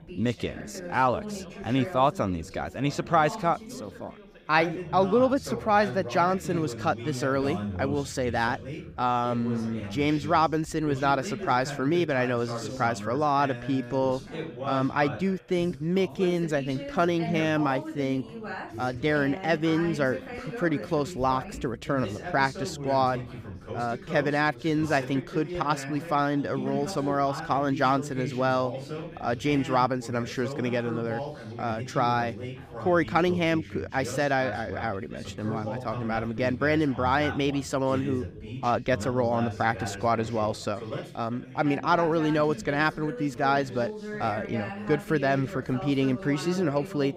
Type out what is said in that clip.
Mickens. Alex, any thoughts on these guys? Any surprise cuts so far? I a little bit surprised that Johnson was cut this early. I will say that. Um, James Robinson was not a surprise for me, but I know it was a surprise for a lot of people. Um, I do think Mickens, I think Cunningham, I think uh, Darren Evans are p- pretty close locks to return on the practice squad. Uh, Kevin Atkins, I think, could possibly find a role somewhere else. Colin Johnson as well. Uh, James Robinson, I'm sure, is going to get another uh, try. Corey Cunningham, I said I, I, I already mentioned him. Why am I talking about him again? Brandon Bryant, maybe someone who uh, gets a role on the practice squad as well. So, um, I mean, I don't really know what's going to happen with these guys, but. Uh, you know, good for them for competing in preseason. Hopefully,